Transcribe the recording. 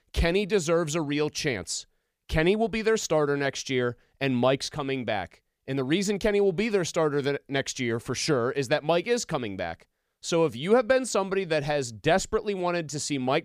Kenny deserves a real chance. Kenny will be their starter next year, and Mike's coming back. And the reason Kenny will be their starter next year, for sure, is that Mike is coming back. So if you have been somebody that has desperately wanted to see